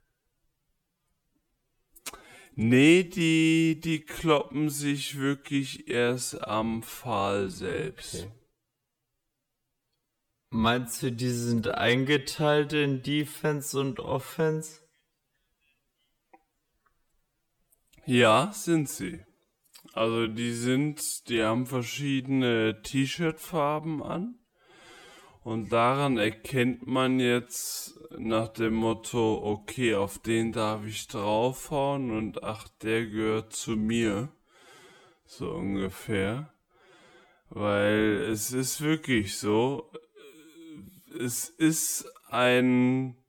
Nee, die, die kloppen sich wirklich erst am Pfahl okay. selbst. Meinst du, die sind eingeteilt in Defense und Offense? Ja, sind sie. Also die sind, die haben verschiedene T-Shirt-Farben an. Und daran erkennt man jetzt nach dem Motto, okay, auf den darf ich draufhauen und ach, der gehört zu mir. So ungefähr. Weil es ist wirklich so. Es ist ein